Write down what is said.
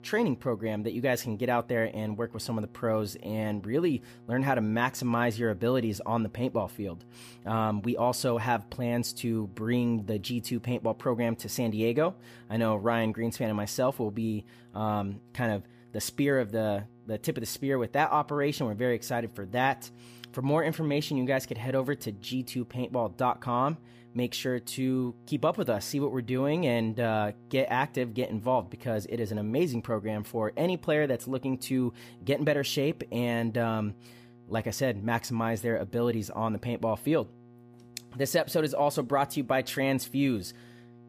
training program that you guys can get out there and work with some of the pros and really learn how to maximize your abilities on the paintball field um, we also have plans to bring the g2 paintball program to san diego i know ryan greenspan and myself will be um, kind of the spear of the the tip of the spear with that operation we're very excited for that for more information you guys can head over to g2paintball.com make sure to keep up with us see what we're doing and uh, get active get involved because it is an amazing program for any player that's looking to get in better shape and um, like i said maximize their abilities on the paintball field this episode is also brought to you by transfuse